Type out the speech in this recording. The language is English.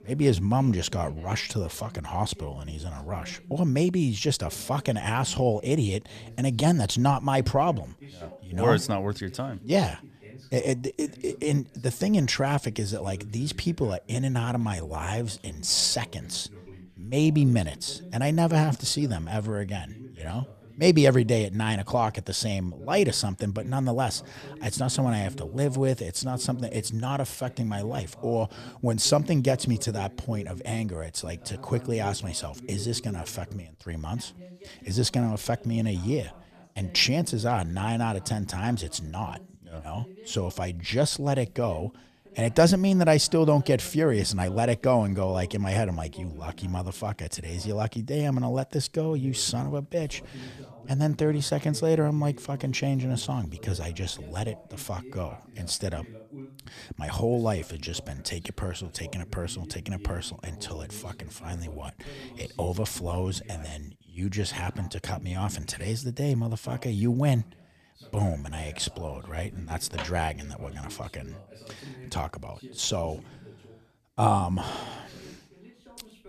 Maybe his mom just got rushed to the fucking hospital and he's in a rush. Or maybe he's just a fucking asshole idiot. And again, that's not my problem. Yeah. You know? Or it's not worth your time. Yeah. It, it, it, it, and the thing in traffic is that like these people are in and out of my lives in seconds, maybe minutes. And I never have to see them ever again, you know? Maybe every day at nine o'clock at the same light or something, but nonetheless, it's not someone I have to live with. It's not something, it's not affecting my life. Or when something gets me to that point of anger, it's like to quickly ask myself, is this going to affect me in three months? Is this going to affect me in a year? And chances are, nine out of 10 times, it's not. You know? So if I just let it go, and it doesn't mean that I still don't get furious and I let it go and go, like in my head, I'm like, you lucky motherfucker, today's your lucky day. I'm going to let this go, you son of a bitch. And then thirty seconds later, I'm like fucking changing a song because I just let it the fuck go instead of. My whole life had just been take it personal, taking it personal, taking it, it personal until it fucking finally what, it overflows and then you just happen to cut me off and today's the day, motherfucker, you win, boom and I explode right and that's the dragon that we're gonna fucking, talk about. So, um,